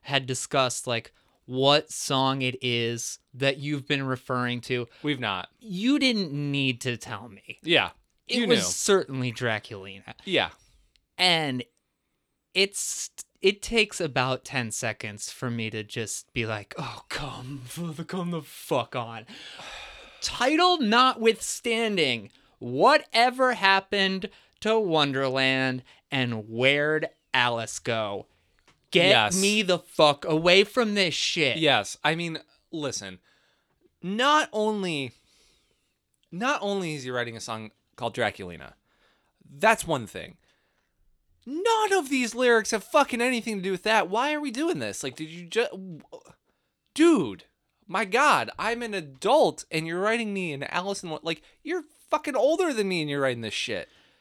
had discussed like what song it is that you've been referring to? We've not. You didn't need to tell me. Yeah, you it knew. was certainly Draculina. Yeah, and it's it takes about ten seconds for me to just be like, "Oh come, for the, come the fuck on!" Title notwithstanding, whatever happened to Wonderland and where'd Alice go? Get yes. me the fuck away from this shit. Yes, I mean, listen. Not only, not only is he writing a song called Draculina, that's one thing. None of these lyrics have fucking anything to do with that. Why are we doing this? Like, did you just, dude? My God, I'm an adult, and you're writing me an Alice and Allison, Like, you're fucking older than me, and you're writing this shit.